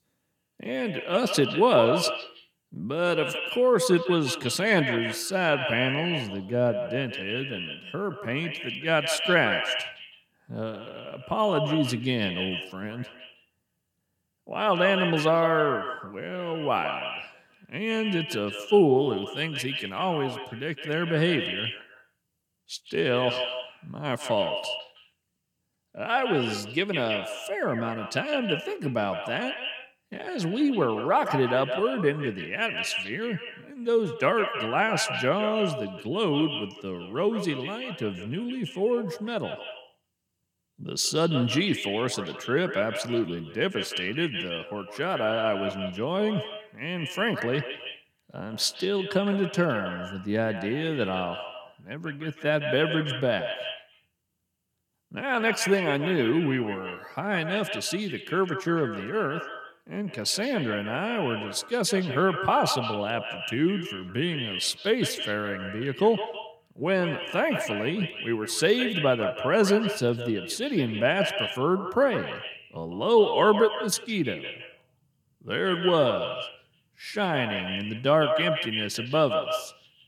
and us it was but of course it was Cassandra's side panels that got dented and her paint that got scratched. Uh, apologies again, old friend. Wild animals are, well, wild, and it's a fool who thinks he can always predict their behavior. Still, my fault. I was given a fair amount of time to think about that. As we were rocketed upward into the atmosphere in those dark glass jaws that glowed with the rosy light of newly forged metal. The sudden g force of the trip absolutely devastated the horchata I was enjoying, and frankly, I'm still coming to terms with the idea that I'll never get that beverage back. Now, next thing I knew, we were high enough to see the curvature of the earth. And Cassandra and I were discussing her possible aptitude for being a spacefaring vehicle when, thankfully, we were saved by the presence of the obsidian bat's preferred prey, a low orbit mosquito. There it was, shining in the dark emptiness above us,